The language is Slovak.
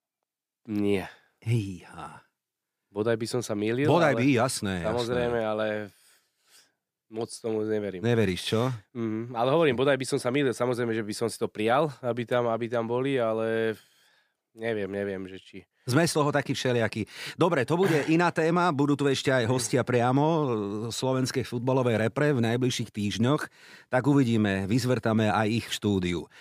Nie. Hej, Bodaj by som sa milil. Bodaj by, ale... jasné, jasné. Samozrejme, ale... Moc tomu neverím. Neveríš, čo? Mm, ale hovorím, bodaj by som sa milil. Samozrejme, že by som si to prial, aby tam, aby tam boli, ale neviem, neviem, že či... Sme z toho takí všelijakí. Dobre, to bude iná téma. Budú tu ešte aj hostia priamo slovenskej futbalovej repre v najbližších týždňoch. Tak uvidíme, vyzvrtame aj ich štúdiu.